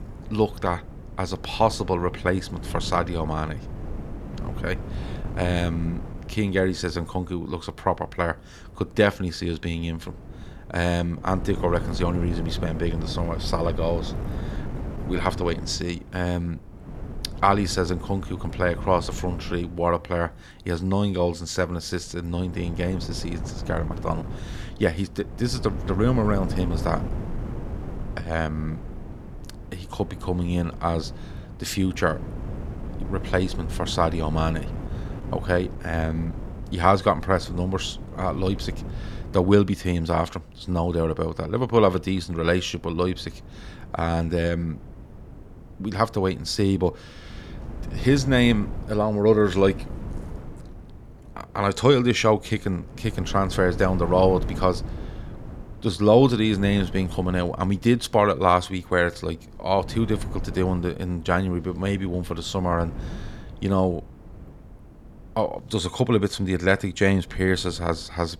Looked at as a possible replacement for Sadio Mane. Okay, um, King Gary says Nkunku looks a proper player. Could definitely see us being in from. Um, Antico reckons the only reason we spend big in the summer is Salah goals. We'll have to wait and see. Um, Ali says Nkunku can play across the front three. What a player! He has nine goals and seven assists in nineteen games this season. Says Gary McDonald. Yeah, he's. Th- this is the the rumor around him is that. Um. He could be coming in as the future replacement for Sadio Mane. Okay, um, he has got impressive numbers at Leipzig. There will be teams after him, there's no doubt about that. Liverpool have a decent relationship with Leipzig, and um, we'll have to wait and see. But his name, along with others, like and I titled this show Kicking Kicking Transfers Down the Road because. There's loads of these names being coming out, and we did spot it last week where it's like, oh, too difficult to do in the, in January, but maybe one for the summer. And you know, oh, there's a couple of bits from the Athletic. James Pierce has has